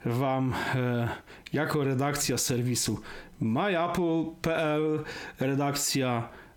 Wam, e, jako redakcja serwisu MyApple.pl, redakcja